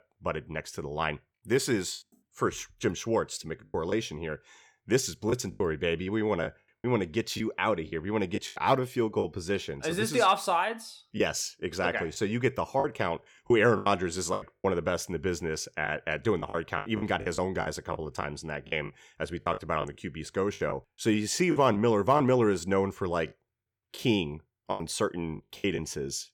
butted next to the line. This is for Sh- Jim Schwartz to make a correlation here. This is blitz and Tory, baby. We want to we want to get you out of here. We want to get you out of field goal position. So is this, this is the offsides? Yes, exactly. Okay. So you get the hard count, who Aaron Rodgers is like one of the best in the business at, at doing the hard count. Even got his own guys a couple of times in that game, as we talked about on the QB SCO show. So you see Von Miller. Von Miller is known for like king on certain cadences,